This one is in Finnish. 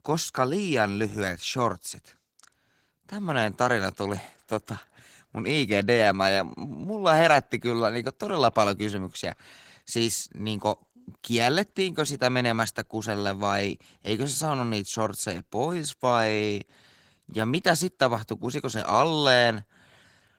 koska liian lyhyet shortsit. Tämmöinen tarina tuli tota, mun IG ja mulla herätti kyllä niin kuin todella paljon kysymyksiä. Siis niin kuin kiellettiinkö sitä menemästä kuselle vai eikö se saanut niitä shortseja pois vai... Ja mitä sitten tapahtui? Kusiko se alleen?